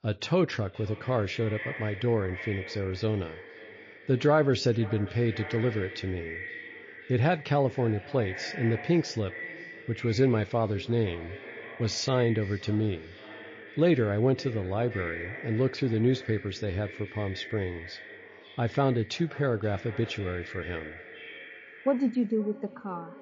a tow truck with a car showed up at my door in phoenix arizona the driver said he'd been paid to deliver it to me. It had California plates, and the pink slip, which was in my father's name, was signed over to me. Later, I went to the library and looked through the newspapers they had for Palm Springs. I found a two paragraph obituary for him. What did you do with the car?